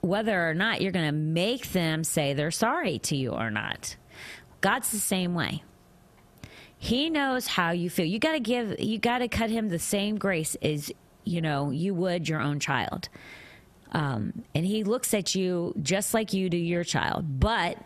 whether or not you're going to make them say they're sorry to you or not. God's the same way. He knows how you feel. You got to give. You got to cut him the same grace as you know you would your own child. Um, and he looks at you just like you do your child, but